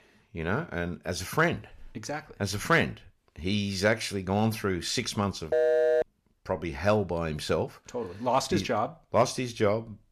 You know, and as a friend, exactly. As a friend, he's actually gone through six months of probably hell by himself. Totally lost he his job. Lost his job.